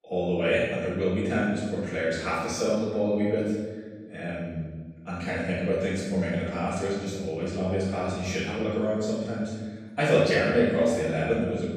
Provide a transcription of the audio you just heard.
all the way. And there will be times where players have to sit on the ball a wee bit, um, and kind of think about things before making a pass. There isn't just always an obvious pass and you should have a look around sometimes. I thought generally across the eleven there was a